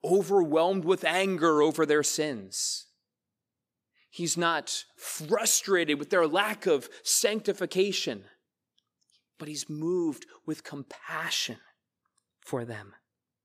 overwhelmed with anger over their sins, he's not frustrated with their lack of sanctification, but he's moved with compassion for them.